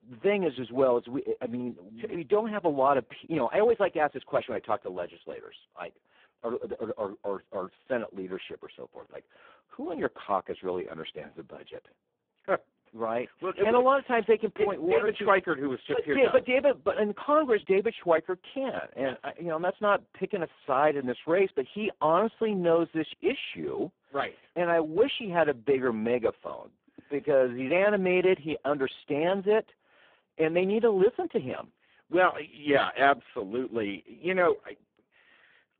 thing is as well as we I mean sure. we don't have a lot of you know I always like to ask this question when I talk to legislators like or or or, or, or Senate leadership or so forth like who on your caucus really understands the budget sure. right well, it, and but, a lot of times they can point David Warner Schweikert to, who was just but, here but, but David but in Congress David Schweikert can't and yes. I, you know and that's not picking a side in this race but he honestly knows this issue right and I wish he had a bigger megaphone. Because he's animated, he understands it, and they need to listen to him. Well, yeah, absolutely. You know, I,